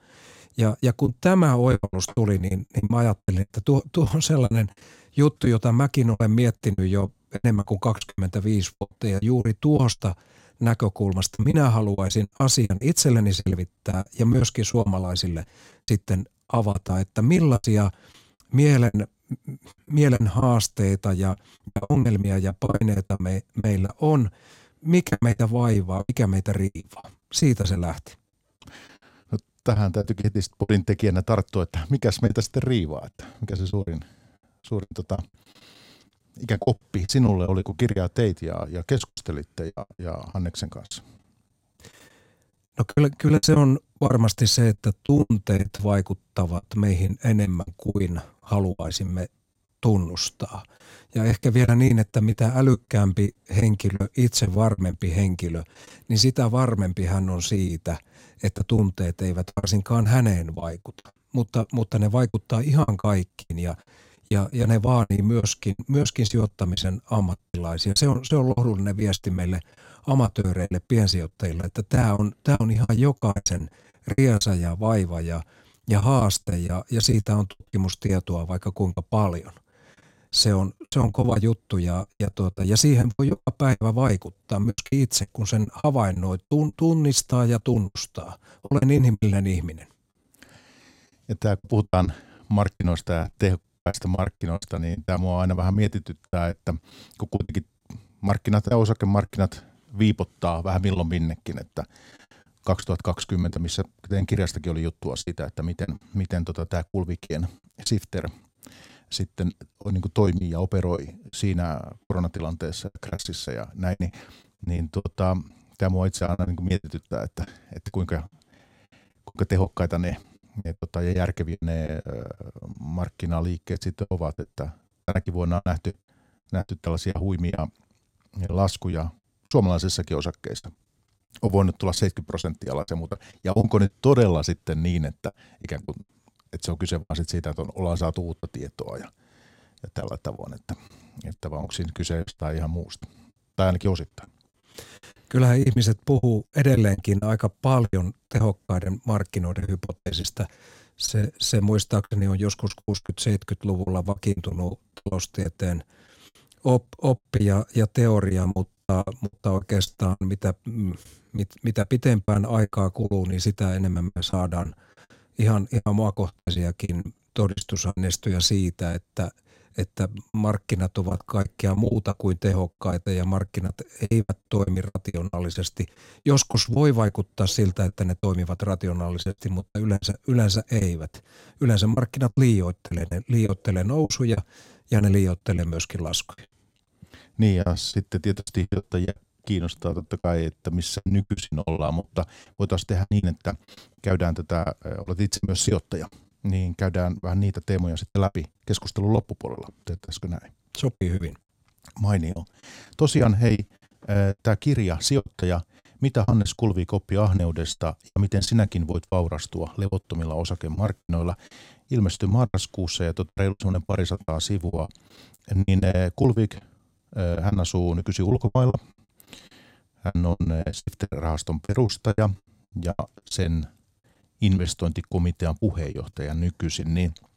Ja, ja kun tämä oivallus tuli, niin, niin mä ajattelin, että tuo, tuo on sellainen juttu, jota mäkin olen miettinyt jo enemmän kuin 25 vuotta ja juuri tuosta näkökulmasta minä haluaisin asian itselleni selvittää ja myöskin suomalaisille sitten avata, että millaisia mielen. Mielen haasteita ja, ja ongelmia ja paineita me, meillä on. Mikä meitä vaivaa, mikä meitä riivaa? Siitä se lähti. No, tähän täytyykin heti porin tarttua, että mikäs meitä sitten riivaa? Että mikä se suurin, suurin tota, ikä koppi sinulle oli, kun kirjaa teit ja, ja keskustelitte ja, ja Anneksen kanssa? No, kyllä, kyllä se on varmasti se, että tunteet vaikuttavat meihin enemmän kuin haluaisimme tunnustaa. Ja ehkä vielä niin, että mitä älykkäämpi henkilö, itsevarmempi henkilö, niin sitä varmempi hän on siitä, että tunteet eivät varsinkaan häneen vaikuta. Mutta, mutta ne vaikuttaa ihan kaikkiin ja, ja, ja, ne vaanii myöskin, myöskin sijoittamisen ammattilaisia. Se on, se on lohdullinen viesti meille amatööreille, piensijoittajille, että tämä on, tämä on ihan jokaisen riesa ja vaiva ja ja haaste, ja, ja siitä on tutkimustietoa vaikka kuinka paljon. Se on, se on kova juttu, ja, ja, tuota, ja siihen voi joka päivä vaikuttaa myöskin itse, kun sen havainnoi, tunnistaa ja tunnustaa. Olen inhimillinen ihminen. Ja tämä, kun puhutaan markkinoista ja tehokkaista markkinoista, niin tämä mua aina vähän mietityttää, että kun kuitenkin markkinat ja osakemarkkinat viipottaa vähän milloin minnekin, että 2020, missä kirjastakin oli juttua siitä, että miten, miten tota tämä Kulvikien sifter sitten on, niin kuin toimii ja operoi siinä koronatilanteessa ja krassissa ja näin, niin tämä on itse aina niinku mietityttää, että, että kuinka, kuinka tehokkaita ne, ne tota, ja järkeviä ne markkinaliikkeet sitten ovat, että tänäkin vuonna on nähty, nähty tällaisia huimia laskuja suomalaisessakin osakkeissa on voinut tulla 70 prosenttia alas ja, muuta. ja onko nyt todella sitten niin, että, ikään kuin, että se on kyse vain siitä, että ollaan saatu uutta tietoa ja, ja tällä tavoin, että, että vaan onko siinä kyse jostain ihan muusta. Tai ainakin osittain. Kyllähän ihmiset puhuu edelleenkin aika paljon tehokkaiden markkinoiden hypoteesista. Se, se muistaakseni on joskus 60-70-luvulla vakiintunut taloustieteen oppi oppia ja teoria, mutta, mutta oikeastaan mitä, mm, mitä pitempään aikaa kuluu, niin sitä enemmän me saadaan ihan, ihan maakohtaisiakin todistusaineistoja siitä, että, että markkinat ovat kaikkea muuta kuin tehokkaita ja markkinat eivät toimi rationaalisesti. Joskus voi vaikuttaa siltä, että ne toimivat rationaalisesti, mutta yleensä yleensä eivät. Yleensä markkinat liioittelee, ne liioittelee nousuja ja ne liioittelee myöskin laskuja. Niin ja sitten tietysti sijoittajia kiinnostaa totta kai, että missä nykyisin ollaan, mutta voitaisiin tehdä niin, että käydään tätä, olet itse myös sijoittaja, niin käydään vähän niitä teemoja sitten läpi keskustelun loppupuolella. Teettäisikö näin? Sopii hyvin. Mainio. Tosiaan, hei, tämä kirja, sijoittaja, mitä Hannes Kulvik oppi ahneudesta ja miten sinäkin voit vaurastua levottomilla osakemarkkinoilla, ilmestyi marraskuussa ja tota, reilu semmoinen parisataa sivua, niin Kulvik, hän asuu nykyisin ulkomailla, hän on Sifter-rahaston perustaja ja sen investointikomitean puheenjohtaja nykyisin, niin